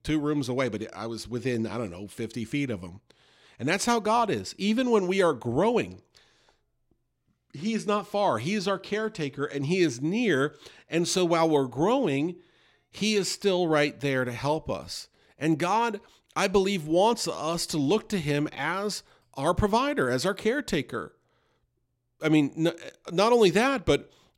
two rooms away, but I was within, I don't know, 50 feet of him. And that's how God is. Even when we are growing, he is not far. He is our caretaker, and He is near. And so, while we're growing, He is still right there to help us. And God, I believe, wants us to look to Him as our provider, as our caretaker. I mean, n- not only that, but